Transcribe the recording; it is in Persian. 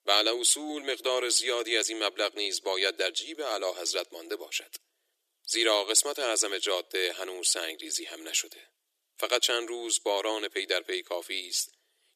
و اصول مقدار زیادی از این مبلغ نیز باید در جیب علا حضرت مانده باشد. زیرا قسمت اعظم جاده هنوز سنگریزی هم نشده. فقط چند روز باران پی در پی کافی است